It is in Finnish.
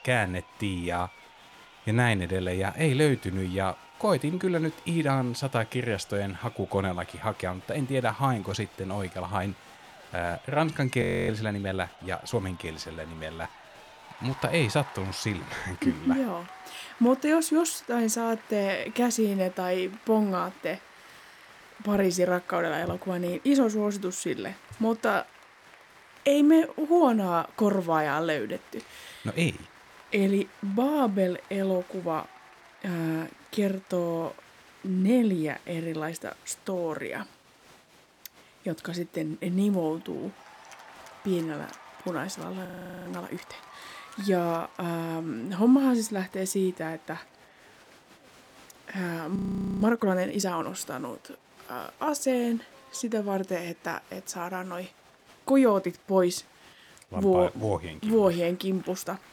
käännettiin ja, ja näin edelleen ja ei löytynyt. ja Koitin kyllä nyt ihan sata kirjastojen hakukoneellakin hakea, mutta en tiedä hainko sitten oikealla. Hain äh, ranskankielisellä nimellä ja suomenkielisellä nimellä, mutta ei sattunut silmään kyllä. Joo, mutta jos jostain saatte käsiin tai pongaatte Pariisin rakkaudella elokuva, niin iso suositus sille, mutta... Ei me huonoa korvaajaa löydetty. No ei. Eli Babel elokuva kertoo neljä erilaista storia, jotka sitten nivoutuu pienellä punaisella langalla yhteen. Ja Hommahan siis lähtee siitä, että Markkolainen isä on ostanut aseen sitä varten, että, että saadaan noin kojotit pois vuohien, vuohien kimpusta.